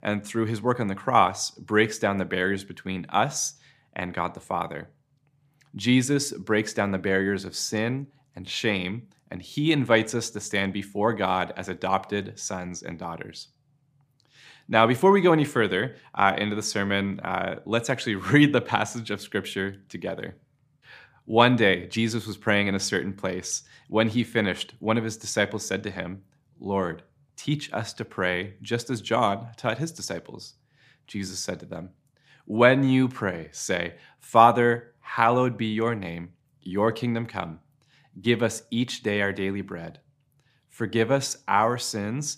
and through his work on the cross breaks down the barriers between us and God the Father. Jesus breaks down the barriers of sin and shame, and he invites us to stand before God as adopted sons and daughters. Now, before we go any further uh, into the sermon, uh, let's actually read the passage of scripture together. One day, Jesus was praying in a certain place. When he finished, one of his disciples said to him, Lord, teach us to pray just as John taught his disciples. Jesus said to them, When you pray, say, Father, hallowed be your name your kingdom come give us each day our daily bread forgive us our sins